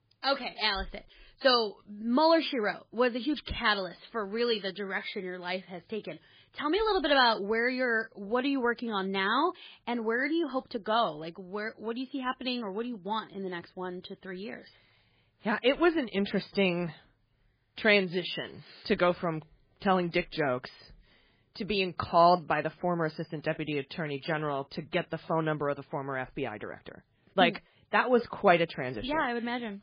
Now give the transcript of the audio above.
okay, Allison. So Muller She was a huge catalyst for really the direction your life has taken. Tell me a little bit about where you're what are you working on now and where do you hope to go? Like where what do you see happening or what do you want in the next one to three years? yeah it was an interesting transition to go from telling dick jokes to being called by the former assistant deputy attorney general to get the phone number of the former fbi director like mm-hmm. that was quite a transition yeah i would imagine